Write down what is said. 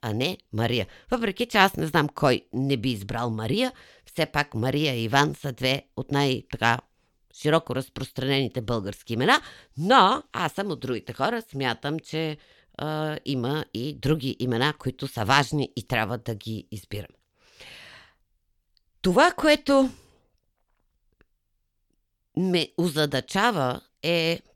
а не Мария. Въпреки, че аз не знам кой не би избрал Мария, все пак Мария и Иван са две от най-широко разпространените български имена, но аз само от другите хора смятам, че е, има и други имена, които са важни и трябва да ги избираме. Това, което ме озадачава е